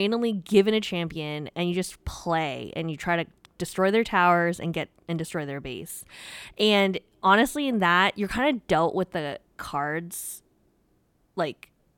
given a champion and you just play and you try to Destroy their towers and get and destroy their base. And honestly, in that, you're kind of dealt with the cards like